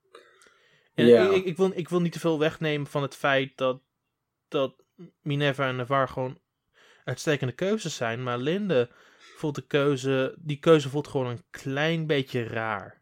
Yeah. Ja, ik, ik, wil, ik wil niet te veel wegnemen van het feit dat, dat Minerva en Navarre gewoon uitstekende keuzes zijn. Maar Linde voelt de keuze die keuze voelt gewoon een klein beetje raar.